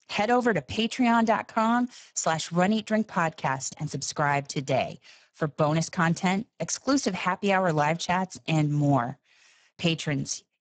Head over to patreon.com slash podcast and subscribe today for bonus content, exclusive happy hour live chats, and more. Patrons,